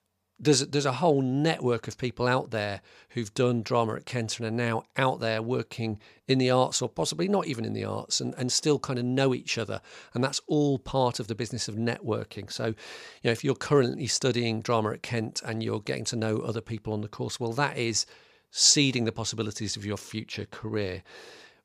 There's a, there's a whole network of people out there who've done drama at Kent and are now out there working in the arts or possibly not even in the arts and, and still kind of know each other. And that's all part of the business of networking. So, you know, if you're currently studying drama at Kent and you're getting to know other people on the course, well, that is seeding the possibilities of your future career.